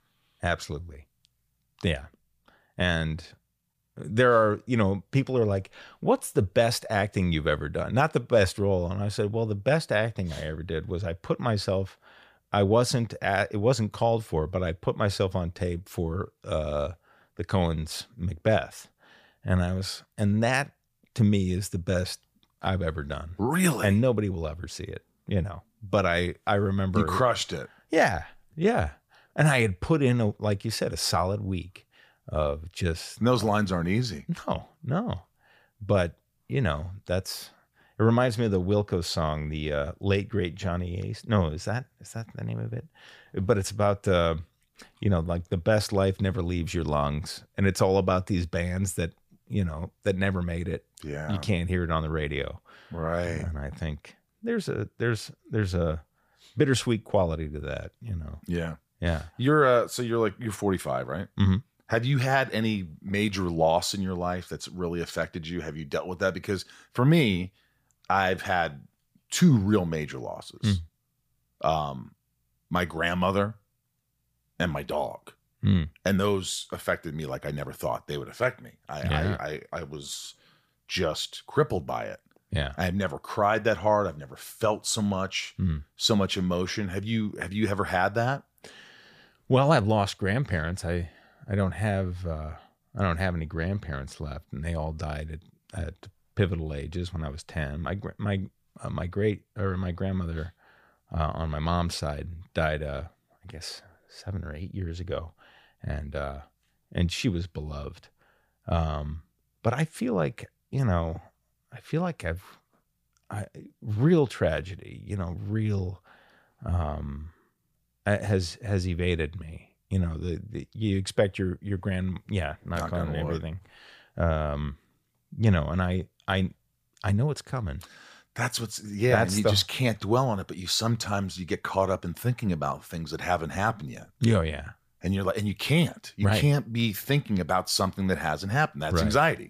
absolutely yeah, and there are you know people are like, "What's the best acting you've ever done?" Not the best role, and I said, "Well, the best acting I ever did was I put myself. I wasn't at it wasn't called for, but I put myself on tape for uh, the Coens' Macbeth, and I was, and that to me is the best I've ever done. Really, and nobody will ever see it, you know. But I, I remember you crushed it. it. Yeah, yeah. And I had put in a like you said a solid week of just and those lines aren't easy. No, no, but you know that's it reminds me of the Wilco song, the uh, late great Johnny Ace. No, is that is that the name of it? But it's about uh, you know like the best life never leaves your lungs, and it's all about these bands that you know that never made it. Yeah, you can't hear it on the radio. Right, and, and I think there's a there's there's a bittersweet quality to that. You know. Yeah. Yeah, you're uh, so you're like you're 45, right? Mm-hmm. Have you had any major loss in your life that's really affected you? Have you dealt with that? Because for me, I've had two real major losses: mm. um, my grandmother and my dog, mm. and those affected me like I never thought they would affect me. I yeah. I, I I was just crippled by it. Yeah, I've never cried that hard. I've never felt so much, mm. so much emotion. Have you Have you ever had that? Well, I've lost grandparents. I, I don't have, uh, I don't have any grandparents left, and they all died at, at pivotal ages. When I was ten, my my uh, my great or my grandmother uh, on my mom's side died. Uh, I guess seven or eight years ago, and uh, and she was beloved. Um, but I feel like you know, I feel like I've, a real tragedy, you know, real. Um, has has evaded me you know the, the you expect your your grand yeah knock on everything um you know and I, I i know it's coming that's what's yeah that's and you the, just can't dwell on it but you sometimes you get caught up in thinking about things that haven't happened yet Oh yeah and you're like and you can't you right. can't be thinking about something that hasn't happened that's right. anxiety